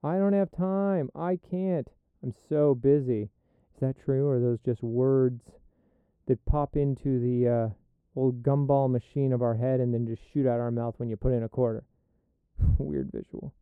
I don't have time. I can't. I'm so busy. Is that true? Or are those just words that pop into the uh, old gumball machine of our head and then just shoot out our mouth when you put in a quarter? Weird visual.